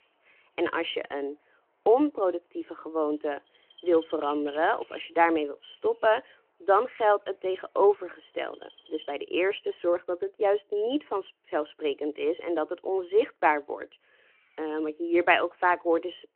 En als je een Onproductieve gewoonte wil veranderen of als je daarmee wilt stoppen, dan geldt het tegenovergestelde. Dus bij de eerste zorg dat het juist niet vanzelfsprekend is en dat het onzichtbaar wordt. Um, wat je hierbij ook vaak hoort is